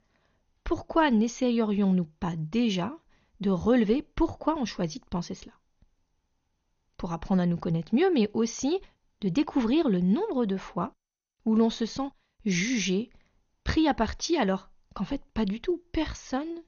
pourquoi n'essayerions-nous pas déjà de relever pourquoi on choisit de penser cela Pour apprendre à nous connaître mieux, mais aussi de découvrir le nombre de fois où l'on se sent jugé, pris à partie, alors qu'en fait, pas du tout, personne